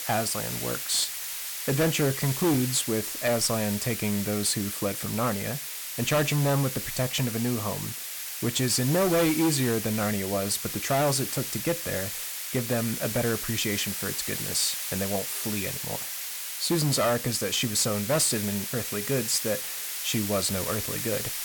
Aslan works. Adventure concludes with Aslan taking those who fled from Narnia and charging them with the protection of a new home, which is in no way easier than Narnia was, but the trials it took to get there give them a better appreciation for its goodness, and they won't flee anymore susan's arc is that she was so invested in earthly goods that she was no earthly good